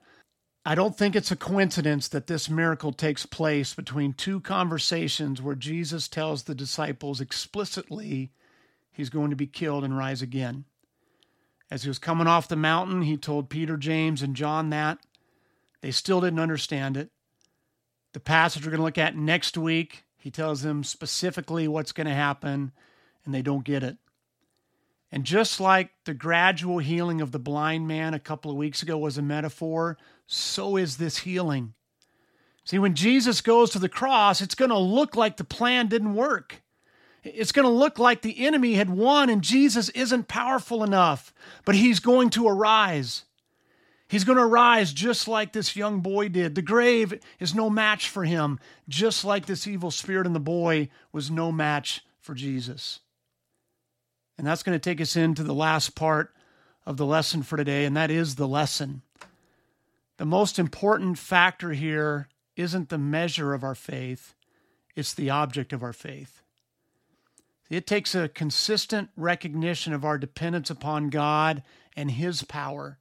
I don't think it's a coincidence that this miracle takes place between two conversations where Jesus tells the disciples explicitly he's going to be killed and rise again. As he was coming off the mountain, he told Peter, James, and John that they still didn't understand it. The passage we're going to look at next week, he tells them specifically what's going to happen, and they don't get it. And just like the gradual healing of the blind man a couple of weeks ago was a metaphor, so is this healing. See, when Jesus goes to the cross, it's going to look like the plan didn't work. It's going to look like the enemy had won and Jesus isn't powerful enough, but he's going to arise. He's going to arise just like this young boy did. The grave is no match for him, just like this evil spirit in the boy was no match for Jesus. And that's going to take us into the last part of the lesson for today, and that is the lesson. The most important factor here isn't the measure of our faith, it's the object of our faith. It takes a consistent recognition of our dependence upon God and His power.